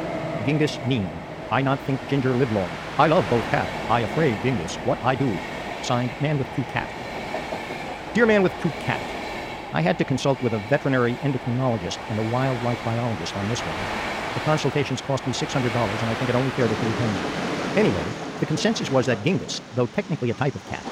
Gingus mean. I not think Ginger live long. I love both cat. I afraid Gingus what I do. Signed, Man with Two Cat. Dear Man with Two Cat. I had to consult with a veterinary endocrinologist and a wildlife biologist on this one. The consultations cost me $600, and I think it only fair that you repay me. Anyway, the consensus was that Gingus, though technically a type of cat,